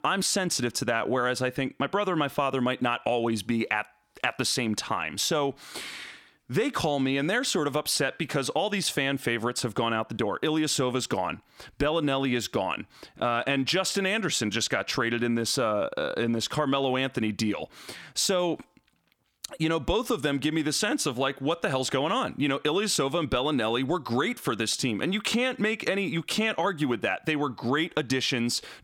i'm sensitive to that whereas i think my brother and my father might not always be at at the same time so they call me, and they're sort of upset because all these fan favorites have gone out the door. Ilyasova's gone, Bellinelli is gone, uh, and Justin Anderson just got traded in this uh, in this Carmelo Anthony deal. So. You know, both of them give me the sense of like, what the hell's going on? You know, Ilyasova and Bellinelli were great for this team, and you can't make any, you can't argue with that. They were great additions